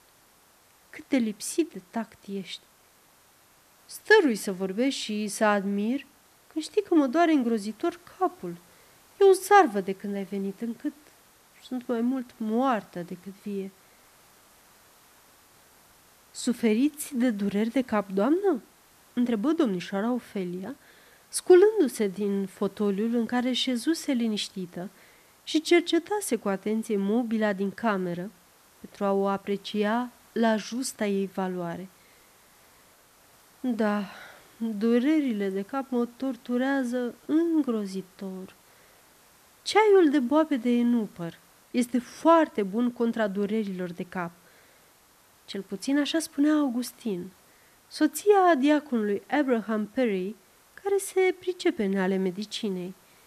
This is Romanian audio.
Cât de lipsit de tact ești! Stărui să vorbești și să admir, când știi că mă doare îngrozitor capul. Eu o sarvă de când ai venit, încât sunt mai mult moartă decât vie. Suferiți de dureri de cap, doamnă? Întrebă domnișoara Ofelia, sculându-se din fotoliul în care șezuse liniștită și cercetase cu atenție mobila din cameră pentru a o aprecia la justa ei valoare. Da, durerile de cap mă torturează îngrozitor. Ceaiul de boabe de înupăr, este foarte bun contra durerilor de cap. Cel puțin așa spunea Augustin, soția a diaconului Abraham Perry, care se pricepe în ale medicinei.